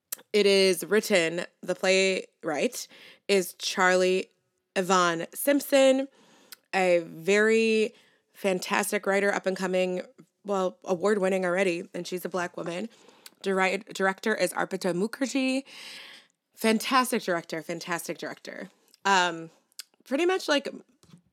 It is written. The playwright is Charlie Yvonne Simpson, a very fantastic writer, up and coming, well, award winning already, and she's a Black woman. Dir- director is Arpita Mukherjee. Fantastic director, fantastic director. Um, Pretty much like